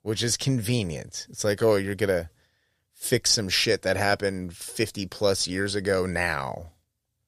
which is convenient. It's like, oh, you're going to fix some shit that happened 50 plus years ago now.